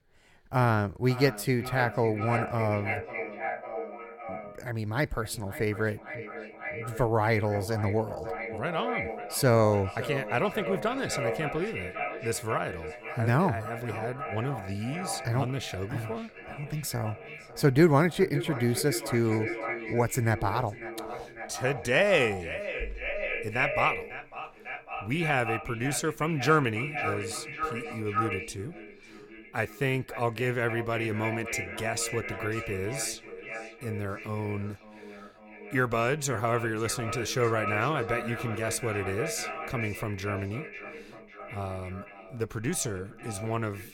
Um, We get to tackle one of. I mean, my personal favorite, varietals in the world. Right on. So I can't. I don't think we've done this, and I can't believe it. This varietal. No. Have we had one of these on the show before? I, I don't think so. So, dude, why don't you introduce us to what's in that bottle? Today, in that bottle, we have a producer from Germany, as Pete, you alluded to. I think I'll give everybody a moment to guess what the grape is in their own earbuds or however you're listening to the show right now. I bet you can guess what it is coming from Germany. Um, the producer is one of